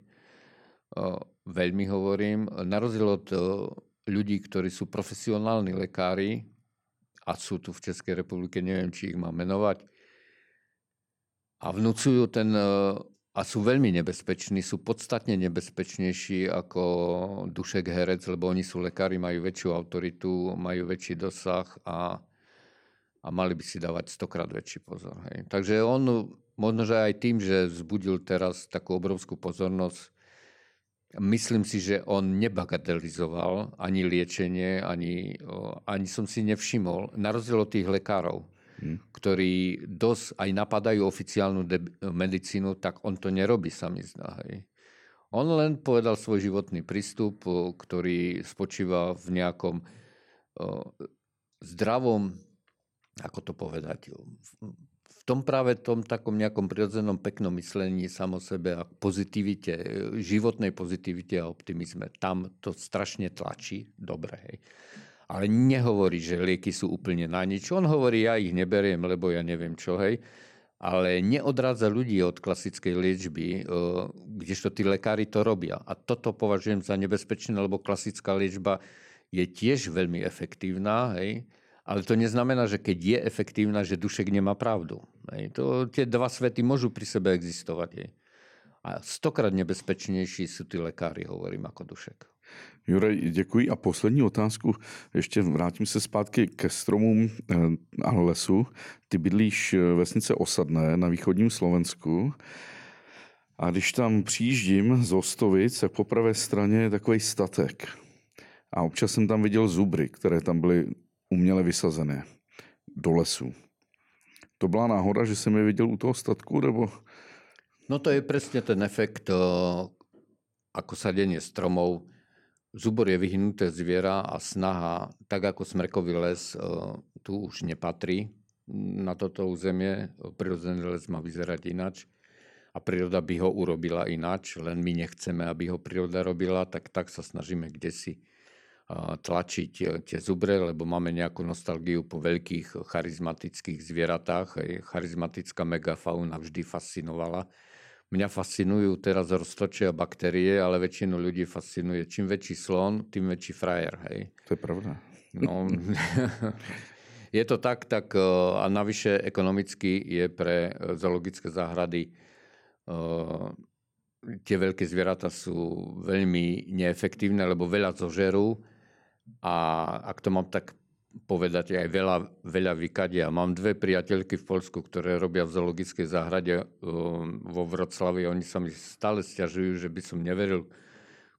Veľmi hovorím. Na rozdiel od ľudí, ktorí sú profesionálni lekári a sú tu v Českej republike, neviem, či ich mám menovať, a, ten, a sú veľmi nebezpeční, sú podstatne nebezpečnejší ako dušek herec, lebo oni sú lekári, majú väčšiu autoritu, majú väčší dosah a, a mali by si dávať stokrát väčší pozor. Hej. Takže on možno aj tým, že vzbudil teraz takú obrovskú pozornosť, myslím si, že on nebagatelizoval ani liečenie, ani, ani som si nevšimol, na rozdiel od tých lekárov, Hmm. ktorí dosť aj napadajú oficiálnu de medicínu, tak on to nerobí, sami On len povedal svoj životný prístup, ktorý spočíva v nejakom o, zdravom, ako to povedať, v tom práve tom takom nejakom prirodzenom peknom myslení samo sebe a pozitivite, životnej pozitivite a optimizme. Tam to strašne tlačí. Dobre. Ale nehovorí, že lieky sú úplne na nič. On hovorí, ja ich neberiem, lebo ja neviem čo. Hej. Ale neodrádza ľudí od klasickej liečby, kdežto tí lekári to robia. A toto považujem za nebezpečné, lebo klasická liečba je tiež veľmi efektívna. Hej. Ale to neznamená, že keď je efektívna, že dušek nemá pravdu. Hej. To, tie dva svety môžu pri sebe existovať. Hej. A stokrát nebezpečnejší sú tí lekári, hovorím, ako dušek. Jurej, děkuji. A poslední otázku. Ještě vrátím se zpátky ke stromům a lesu. Ty bydlíš vesnice Osadné na východním Slovensku. A když tam přijíždím z Ostovic, po pravé straně je takový statek. A občas jsem tam viděl zubry, které tam byly uměle vysazené do lesu. To byla náhoda, že jsem je viděl u toho statku? Lebo... No to je přesně ten efekt, o, ako sadění stromů, Zubor je vyhnuté zviera a snaha, tak ako smrkový les, tu už nepatrí na toto územie. Prírodzený les má vyzerať inač. A príroda by ho urobila inač, len my nechceme, aby ho príroda robila, tak tak sa snažíme kde si tlačiť tie zubre, lebo máme nejakú nostalgiu po veľkých charizmatických zvieratách. Charizmatická megafauna vždy fascinovala. Mňa fascinujú teraz roztočia baktérie, ale väčšinu ľudí fascinuje. Čím väčší slon, tým väčší frajer. Hej. To je pravda. No, je to tak, tak a navyše ekonomicky je pre zoologické záhrady uh, tie veľké zvieratá sú veľmi neefektívne, lebo veľa zožerú. A ak to mám tak povedať aj veľa, veľa vykadia. Mám dve priateľky v Polsku, ktoré robia v zoologickej záhrade vo Vroclavi. Oni sa mi stále stiažujú, že by som neveril,